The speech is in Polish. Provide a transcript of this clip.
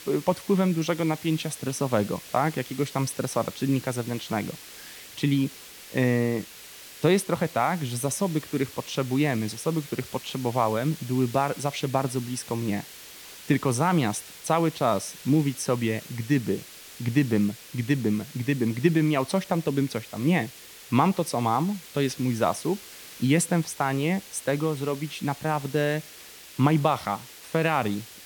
pod wpływem dużego napięcia stresowego tak? jakiegoś tam stresora czynnika zewnętrznego. Czyli to jest trochę tak, że zasoby, których potrzebujemy, zasoby, których potrzebowałem, były bar- zawsze bardzo blisko mnie. Tylko zamiast cały czas mówić sobie, gdyby, gdybym, gdybym, gdybym, gdybym miał coś tam, to bym coś tam. Nie. Mam to, co mam, to jest mój zasób i jestem w stanie z tego zrobić naprawdę Maybacha, Ferrari,